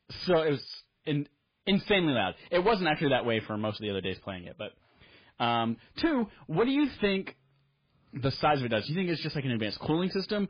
so it was in, insanely loud. It wasn't actually that way for most of the other days playing it. But um, two, what do you think? The size of it does. Do you think it's just like an advanced cooling system?